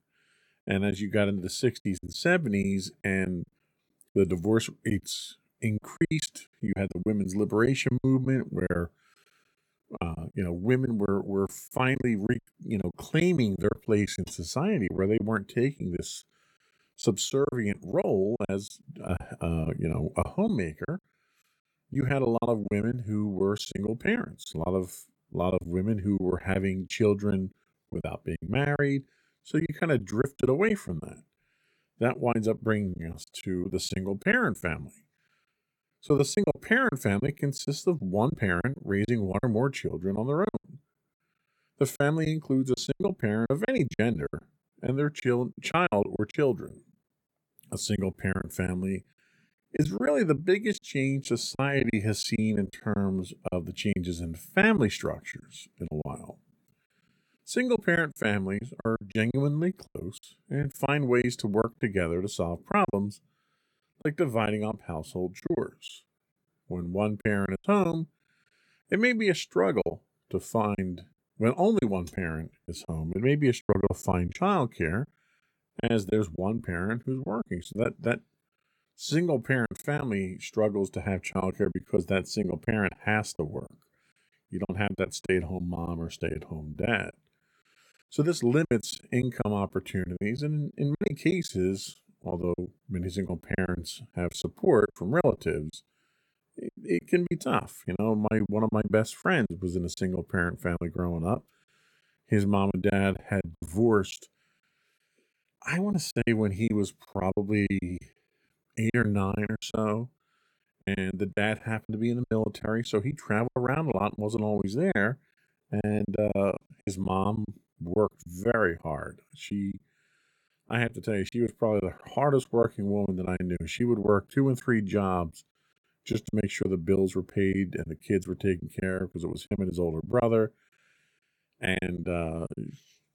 and as you got into the 60s and 70s and the divorce rates increased you had the women's liberation movement where uh, you know, women were, were finally, re, you know, claiming their place in society where they weren't taking this subservient role as, a, a, you know, a homemaker. You had a lot of women who were single parents, a lot of, a lot of women who were having children without being married. So you kind of drifted away from that. That winds up bringing us to the single parent family. So, the single parent family consists of one parent raising one or more children on their own. The family includes a single parent of any gender and their child or children. A single parent family is really the biggest change society has seen in terms of the changes in family structures in a while. Single parent families are genuinely close and find ways to work together to solve problems. Like dividing up household chores when one parent is home it may be a struggle to find when only one parent is home it may be a struggle to find child care as there's one parent who's working so that that single parent family struggles to have child care because that single parent has to work you don't have that stay at home mom or stay at home dad so this limits income opportunities and in many cases Although many single parents have support from relatives, it, it can be tough. You know, my one of my best friends was in a single parent family growing up. His mom and dad had divorced. I want to say when he was probably eight or nine or so, and the dad happened to be in the military, so he traveled around a lot and wasn't always there. And uh, his mom worked very hard. She. I have to tell you she was probably the hardest working woman that I knew. She would work two and three jobs just to make sure the bills were paid and the kids were taken care of because it was him and his older brother. And uh,